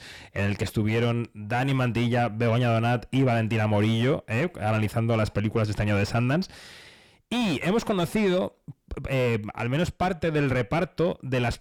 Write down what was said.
en el que estuvieron Dani Mantilla, Begoña Donat y Valentina Morillo, eh, analizando las películas de este año de Sundance. Y hemos conocido eh, al menos parte del reparto de las